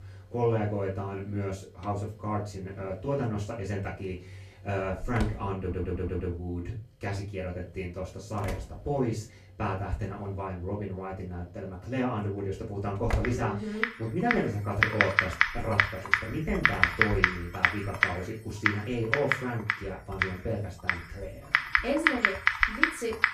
kollegoitaan myös House of Cardsin äh, tuotannossa. Ja sen takia äh, Frank Underwood käsikierrotettiin tuosta sarjasta pois. Päätähtenä on vain Robin Wrightin näyttelemä Claire Underwood, josta puhutaan kohta lisää. Mm-hmm. Mutta mitä mieltä sä Katri oot tästä ratkaisusta? Miten tämä toimii, tämä vikakausi, kun siinä ei ole Frankia, vaan siinä on pelkästään Claire? Ensinnäkin vitsi,